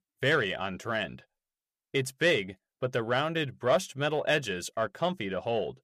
very on trend. It's big, but the rounded, brushed metal edges are comfy to hold,